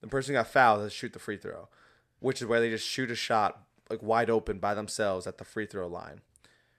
the person who got fouled has to shoot the free throw which is where they just shoot a shot like wide open by themselves at the free throw line